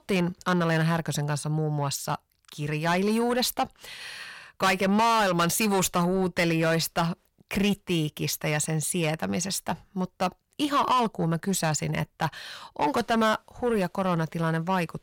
Anna-Leena Härkösen kanssa muun muassa kirjailijuudesta, kaiken maailman sivusta huutelijoista, kritiikistä ja sen sietämisestä. Mutta ihan alkuun mä kysäsin, että onko tämä hurja koronatilanne